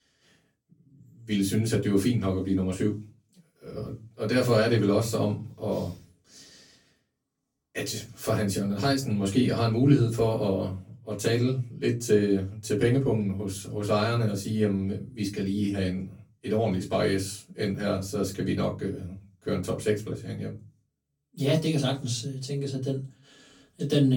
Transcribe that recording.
ville synes, at det var fint nok at blive nummer 7. Og, og derfor er det vel også om at at Hans Jørgen Heisen måske har en mulighed for at, at tale lidt til, til pengepunkten hos, hos ejerne og sige, at vi skal lige have en ordentlig bias ind her, så skal vi nok køre en top 6-placering hjem. Ja, det kan sagtens tænkes, at den, at, den,